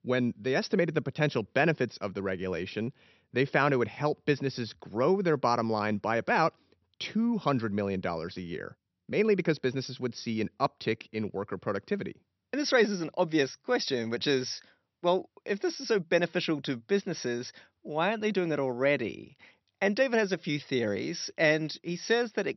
when they estimated the potential benefits of the regulation, they found it would help businesses grow their bottom line by about $200 million a year, mainly because businesses would see an uptick in worker productivity. And this raises an obvious question, which is well, if this is so beneficial to businesses, why aren't they doing it already? And David has a few theories, and he says that it